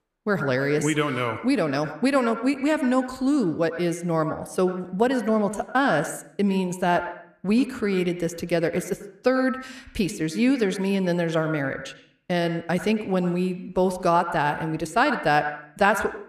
we're hilarious we don't know we don't know we don't know we, we have no clue what is normal so what is normal to us it means that we created this together it's the third piece there's you there's me and then there's our marriage and I think when we both got that and we decided that that's what